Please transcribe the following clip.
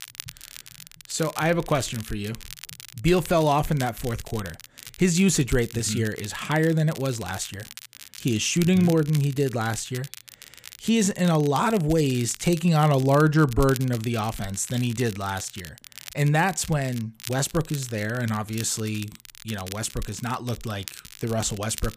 So, I have a question for you. Beal fell off in that fourth quarter. His usage rate this year is higher than it was last year. He is shooting more than he did last year. He is, in a lot of ways, taking on a larger burden of the offense than he did last year. And that's when Westbrook is there. And obviously, you know, Westbrook has not looked like the Russell Westbrook